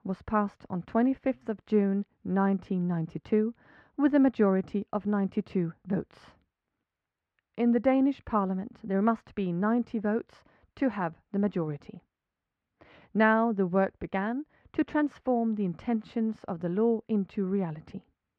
was passed on 25th of June 1992 with a majority of 92 votes in the Danish parliament there must be 90 votes to have the majority now the work began to transform the intentions of the law into reality.